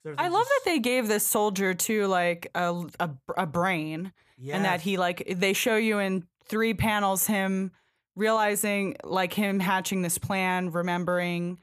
I just... love that they gave this soldier too like a a, a brain yes. and that he like they show you in three panels him realizing like him hatching this plan remembering